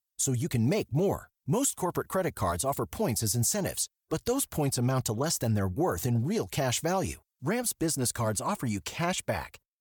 so you can make more most corporate credit cards offer points as incentives but those points amount to less than their worth in real cash value ramp's business cards offer you cash back